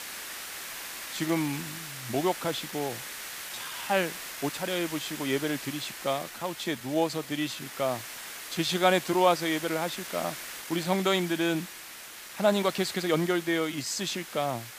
지금 목욕하시고 잘옷 차려입으시고 예배를 드리실까? 카우치에 누워서 드리실까? 제시간에 들어와서 예배를 하실까? 우리 성도님들은 하나님과 계속해서 연결되어 있으실까?